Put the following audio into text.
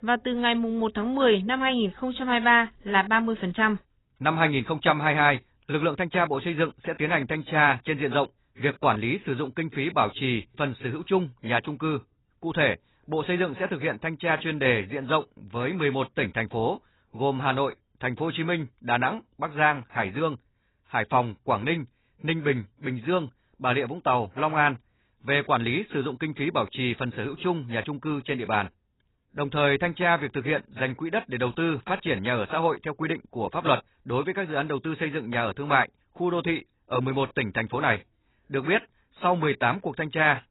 và từ ngày mùng 1 tháng 10 năm 2023 là 30%. Năm 2022, lực lượng thanh tra Bộ Xây dựng sẽ tiến hành thanh tra trên diện rộng việc quản lý sử dụng kinh phí bảo trì phần sở hữu chung nhà chung cư. Cụ thể, Bộ Xây dựng sẽ thực hiện thanh tra chuyên đề diện rộng với 11 tỉnh thành phố gồm Hà Nội, Thành phố Hồ Chí Minh, Đà Nẵng, Bắc Giang, Hải Dương, Hải Phòng, Quảng Ninh Ninh Bình, Bình Dương, Bà Rịa Vũng Tàu, Long An về quản lý sử dụng kinh phí bảo trì phần sở hữu chung nhà chung cư trên địa bàn. Đồng thời thanh tra việc thực hiện dành quỹ đất để đầu tư phát triển nhà ở xã hội theo quy định của pháp luật đối với các dự án đầu tư xây dựng nhà ở thương mại, khu đô thị ở 11 tỉnh thành phố này. Được biết, sau 18 cuộc thanh tra